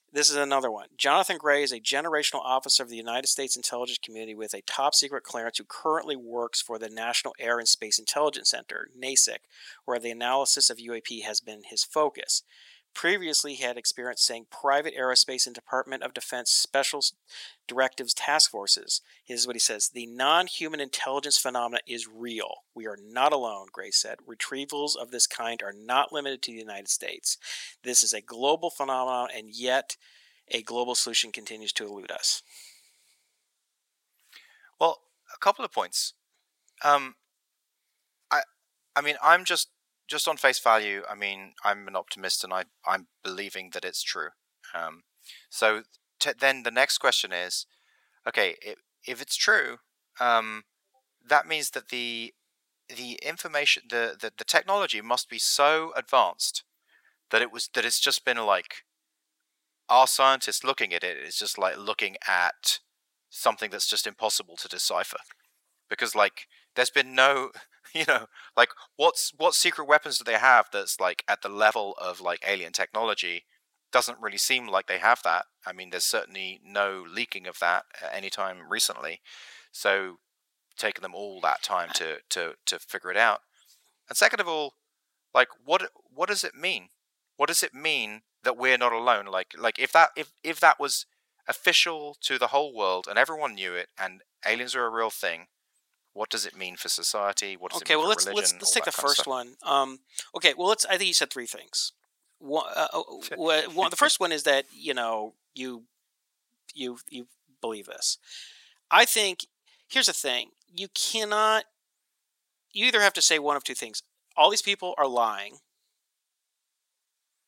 this is another one. Jonathan Gray is a generational officer of the United States intelligence community with a top secret clearance who currently works for the National Air and Space Intelligence Center, NASIC, where the analysis of UAP has been his focus. Previously, he had experience saying private aerospace and Department of Defense special directives task forces. is what he says: the non-human intelligence phenomena is real. We are not alone. Gray said, "Retrievals of this kind are not limited to the United States. This is a global phenomenon, and yet a global solution continues to elude us." Well, a couple of points. Um, I, I mean, I'm just. Just on face value, I mean, I'm an optimist, and I am believing that it's true. Um, so t- then the next question is, okay, it, if it's true, um, that means that the the information, the, the the technology must be so advanced that it was that it's just been like our scientists looking at it is just like looking at something that's just impossible to decipher, because like there's been no. You know, like what's what secret weapons do they have that's like at the level of like alien technology? Doesn't really seem like they have that. I mean, there's certainly no leaking of that at any time recently. So taking them all that time to to to figure it out. And second of all, like what what does it mean? What does it mean that we're not alone? Like like if that if, if that was official to the whole world and everyone knew it and aliens are a real thing. What does it mean for society? What does okay, it mean well, for let's, religion? Okay, well let's let's all take the first one. Um, okay, well let's. I think you said three things. One, uh, well, the first one is that you know you you you believe this. I think here's the thing: you cannot. You either have to say one of two things: all these people are lying,